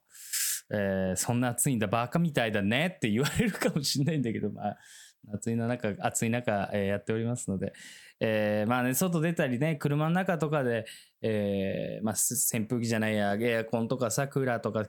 、えー、そんな暑いんだバカみたいだねって言われるかもしれないんだけど、まあ、暑,いの中暑い中、えー、やっておりますので、えー、まあね、外出たりね、車の中とかで。えーまあ、扇風機じゃないやエアコンとかさクーラーとか